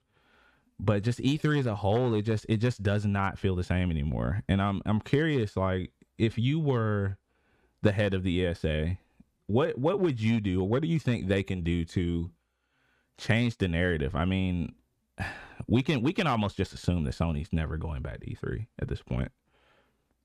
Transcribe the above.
but just E three as a whole, it just it just does not feel the same anymore. And I'm I'm curious, like if you were the head of the ESA, what what would you do? What do you think they can do to change the narrative? I mean. We can we can almost just assume that Sony's never going back to E3 at this point.